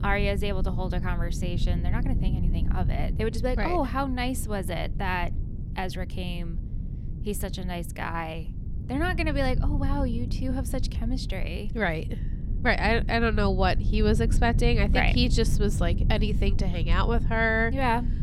Arya's is able to hold a conversation they're not gonna think anything of it they would just be like right. oh how nice was it that Ezra came he's such a nice guy they're not gonna be like oh wow you two have such chemistry right right I, I don't know what he was expecting I think right. he just was like anything to hang out with her yeah.